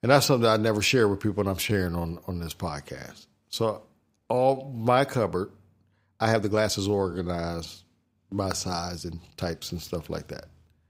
And that's something I never share with people and I'm sharing on, on this podcast. So all my cupboard, I have the glasses organized by size and types and stuff like that.